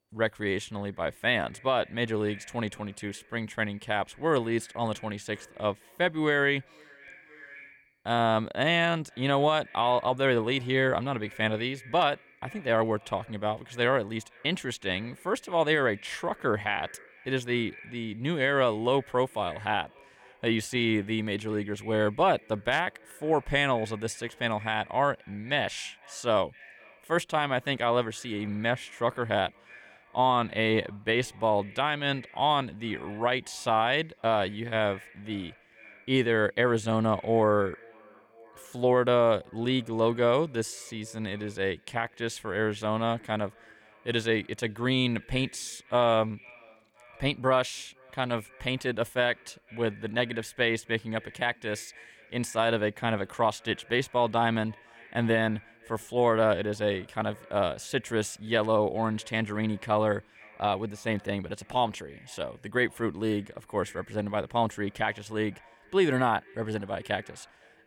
recreationally by fans. But major leagues 2022 spring training caps were released on the 26th of February. Um, and you know what? I'll, I'll bury the lead here. I'm not a big fan of these, but I think they are worth talking about because they are at least interesting. First of all, they are a trucker hat. It is the, the new era low profile hat. That you see the major leaguers wear. But the back four panels of this six panel hat are mesh. So first time I think I'll ever see a mesh trucker hat on a baseball diamond. On the right side, uh, you have the either Arizona or Florida League logo. This season it is a cactus for Arizona, kind of it is a it's a green paints um paintbrush. Kind of painted effect with the negative space making up a cactus inside of a kind of a cross stitch baseball diamond. And then for Florida, it is a kind of uh, citrus, yellow, orange, tangerine color uh, with the same thing, but it's a palm tree. So the Grapefruit League, of course, represented by the palm tree. Cactus League, believe it or not, represented by a cactus.